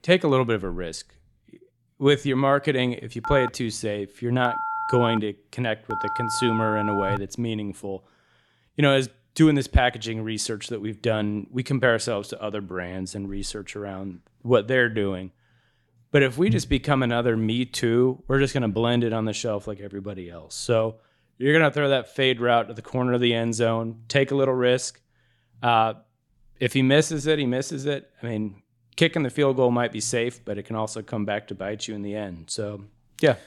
take a little bit of a risk with your marketing if you play it too safe you're not going to connect with the consumer in a way mm-hmm. that's meaningful you know as doing this packaging research that we've done we compare ourselves to other brands and research around what they're doing but if we mm-hmm. just become another me too we're just going to blend it on the shelf like everybody else so you're going to throw that fade route to the corner of the end zone take a little risk uh if he misses it, he misses it. I mean, kicking the field goal might be safe, but it can also come back to bite you in the end. So, yeah,